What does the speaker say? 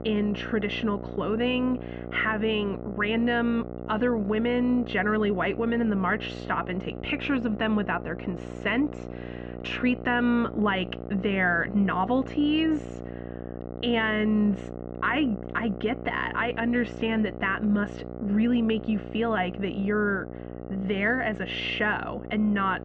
in traditional clothing, having random other women, generally white women in the march, stop and take pictures of them without their consent, treat them like they're novelties and i i get that i understand that that must really make you feel like that you're there as a show and not